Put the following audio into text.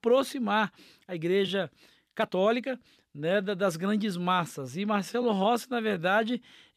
a Igreja Católica né, das grandes massas. E Marcelo Rossi, na verdade,